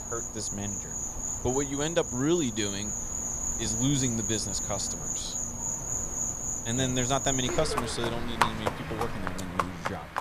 hurt this manager. But what you end up really doing is losing the business customers. And then yeah. there's not that many customers, so they don't need any many people working there, and then you lose your job.